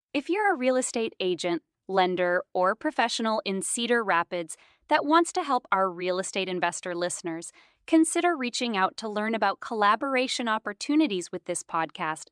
If you're a real estate agent, lender, or professional in Cedar Rapids that wants to help our real estate investor listeners, consider reaching out to learn about collaboration opportunities with this podcast.